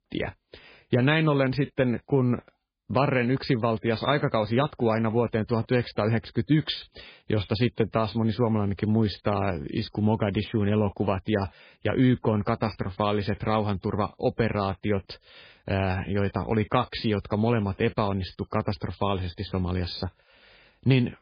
Ja näin ollen sitten kun. Barren yksinvaltias aikakausi jatkuu aina vuoteen 1991, josta sitten taas moni suomalainenkin muistaa isku Mogadishuun elokuvat ja, ja YKn katastrofaaliset rauhanturvaoperaatiot, joita oli kaksi, jotka molemmat epäonnistuivat katastrofaalisesti Somaliassa. Niin